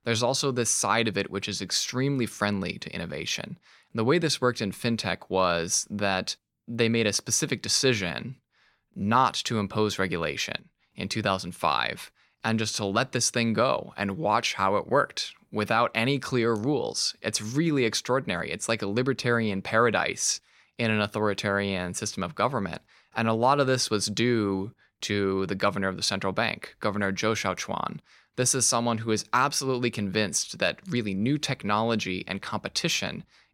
there's also this side of it which is extremely friendly to innovation. And the way this worked in fintech was that they made a specific decision not to impose regulation in 2005. And just to let this thing go and watch how it worked without any clear rules. It's really extraordinary. It's like a libertarian paradise in an authoritarian system of government. And a lot of this was due to the governor of the central bank, Governor Zhou Xiaochuan. This is someone who is absolutely convinced that really new technology and competition